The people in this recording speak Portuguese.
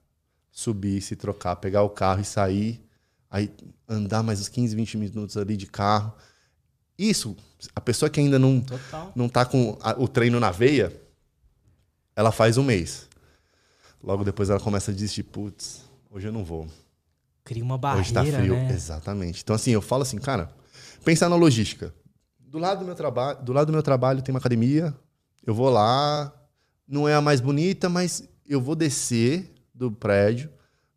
subir se trocar pegar o carro e sair aí andar mais uns 15 20 minutos ali de carro isso a pessoa que ainda não Total. não tá com o treino na veia ela faz um mês logo depois ela começa a putz, Hoje eu não vou. Cria uma barreira. Hoje está frio, né? exatamente. Então assim eu falo assim, cara, pensar na logística. Do lado do meu trabalho, do lado do meu trabalho tem uma academia. Eu vou lá, não é a mais bonita, mas eu vou descer do prédio,